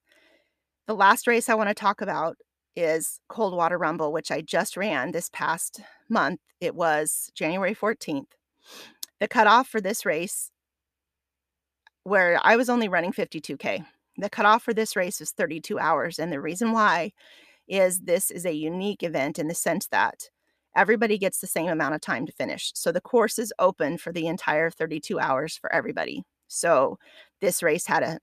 The last race I want to talk about is Coldwater Rumble, which I just ran this past month. It was January fourteenth. The cutoff for this race, where I was only running fifty two k. The cutoff for this race was thirty two hours, and the reason why is this is a unique event in the sense that everybody gets the same amount of time to finish. So the course is open for the entire thirty two hours for everybody. So, this race had a